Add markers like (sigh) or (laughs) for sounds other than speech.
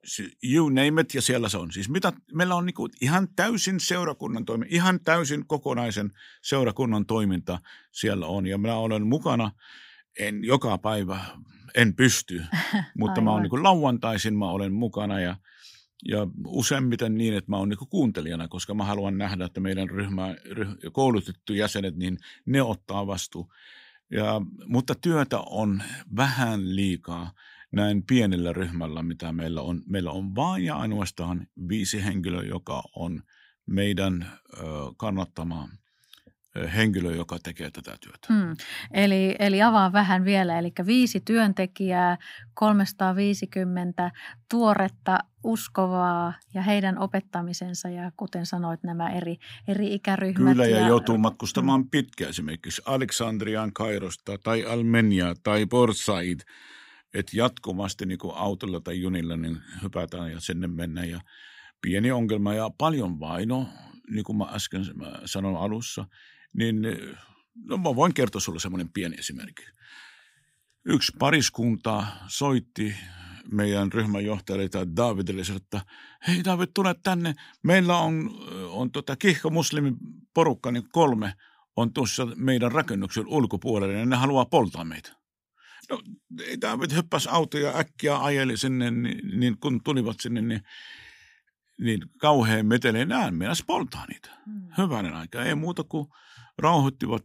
you name it, ja siellä se on. Siis mitä, meillä on niinku ihan täysin seurakunnan toimi, ihan täysin kokonaisen seurakunnan toiminta siellä on, ja minä olen mukana, en joka päivä, en pysty, mutta (laughs) mä olen niinku lauantaisin, mä olen mukana, ja, ja useimmiten niin, että mä oon niinku kuuntelijana, koska mä haluan nähdä, että meidän ryhmä, ryh, koulutettu jäsenet, niin ne ottaa vastuun. Mutta työtä on vähän liikaa. Näin pienellä ryhmällä, mitä meillä on, meillä on vain ja ainoastaan viisi henkilöä, joka on meidän kannattama henkilö, joka tekee tätä työtä. Mm. Eli, eli avaan vähän vielä. Eli viisi työntekijää, 350 tuoretta uskovaa ja heidän opettamisensa ja kuten sanoit, nämä eri, eri ikäryhmät. Kyllä ja, ja... joutuu matkustamaan pitkään esimerkiksi Aleksandriaan, Kairosta tai Almeniaan tai Borsaid et jatkuvasti niinku autolla tai junilla niin hypätään ja sinne mennään. Ja pieni ongelma ja paljon vaino, niin kuin mä äsken sanoin alussa, niin no, mä voin kertoa sulle semmoinen pieni esimerkki. Yksi pariskunta soitti meidän ryhmän tai Davidille, että hei David, tule tänne. Meillä on, on tota, kihko muslimin porukka, niin kolme on tuossa meidän rakennuksen ulkopuolella ja ne haluaa poltaa meitä. No, ei, David hyppäsi auto ja äkkiä ajeli sinne, niin, niin kun tulivat sinne, niin, niin kauhean meteleen minä mennään polttaa niitä. Mm. Hyvänen aika ei muuta kuin rauhoittivat